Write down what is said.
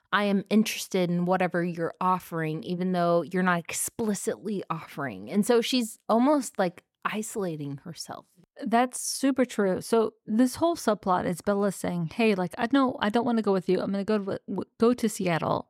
I am interested in whatever you're offering, even though you're not explicitly offering. And so she's almost like isolating herself. That's super true, So this whole subplot is Bella saying, "Hey, like I know I don't want to go with you. I'm going to go to go to Seattle.